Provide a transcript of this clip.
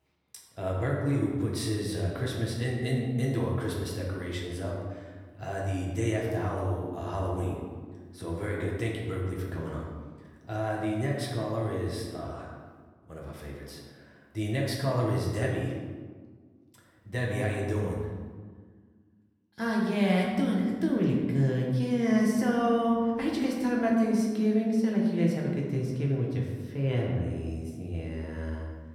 uh, Berkeley, who puts his uh, Christmas in, in indoor Christmas decorations up uh, the day after Halloween, so very good. Thank you, Berkeley, for coming on. Uh, the next caller is uh, one of our favorites. The next caller is Debbie. Debbie, how you doing? Uh, yeah, I'm doing. I'm doing really good. Yeah. So I heard you guys talking about Thanksgiving. Sound like you guys have a good Thanksgiving with your families? Yeah.